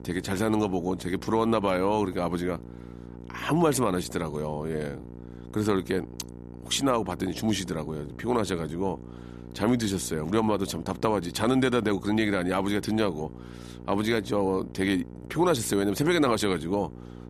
되게 잘사는 거보고 되게 부러웠나 봐요 그러니까 아버지가 아무 말씀 안 하시더라고요 예 그래서 이렇게 혹시나 하고 봤더니 주무시더라고요 피곤하셔가지고 잠이 드셨어요 우리 엄마도 참 답답하지 자는 데다 대고 그런 얘기 를하니 아버지가 듣냐고 아버지가 저 되게 피곤하셨어요 왜냐면 새벽에 나가셔가지고